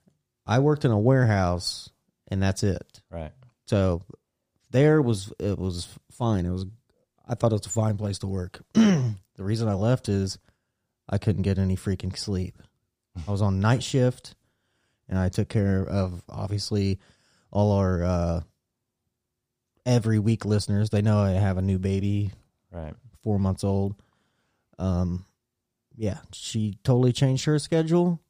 I worked in a warehouse and that's it. Right. So there was, it was fine. It was, I thought it was a fine place to work. the reason I left is I couldn't get any freaking sleep. I was on night shift and I took care of obviously all our, uh, Every week, listeners they know I have a new baby, right? Four months old. Um, yeah, she totally changed her schedule,